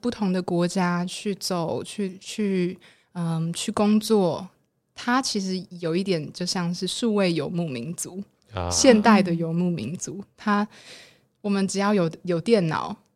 不同的国家去走，去去，嗯、呃，去工作，它其实有一点就像是数位游牧民族，啊、现代的游牧民族，它我们只要有有电脑